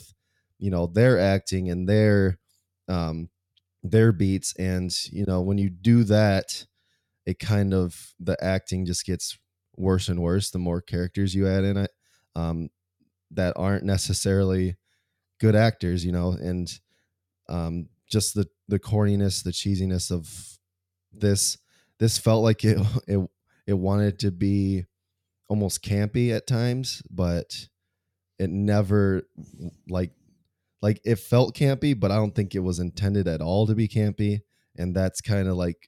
you know, their acting and their, um, their beats. And you know, when you do that, it kind of the acting just gets worse and worse the more characters you add in it, um, that aren't necessarily good actors, you know, and um, just the the corniness, the cheesiness of this. This felt like it it it wanted to be almost campy at times but it never like like it felt campy but i don't think it was intended at all to be campy and that's kind of like